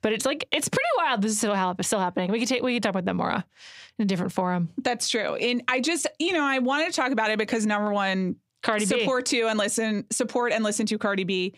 but it's like it's pretty wild. This is still, ha- still happening. We could take we could talk with them, more uh, in a different forum. That's true. And I just you know I wanted to talk about it because number one, Cardi support to and listen support and listen to Cardi B.